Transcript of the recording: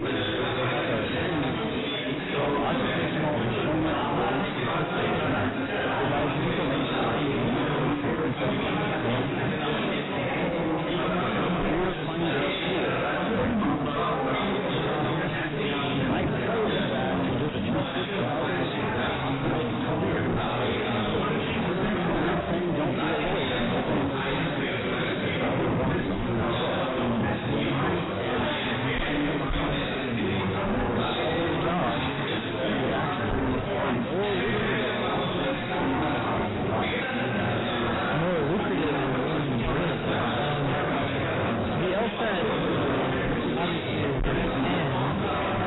they have a thing. Called occupational employment and wage statistics. It provides information on 867 occupations. There's a career finder tool there. You might play with that and just consider other possible careers. I'm not saying don't be a lawyer, I'm saying there's 866 other ones on that list, and you might find. Other jobs that would actually be far more lucrative for you than being a lawyer? More lucrative and more enjoyable. Um, the LSAT obviously is going to end